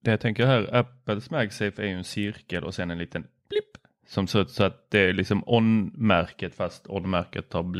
det jag tänker här. Apples MagSafe är ju en cirkel och sen en liten blipp. Som så att det är liksom on-märket. Fast on-märket har